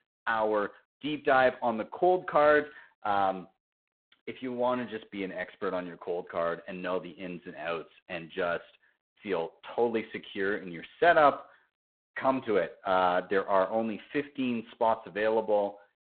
hour deep dive on the cold card um if you want to just be an expert on your cold card and know the ins and outs and just feel totally secure in your setup come to it uh there are only 15 spots available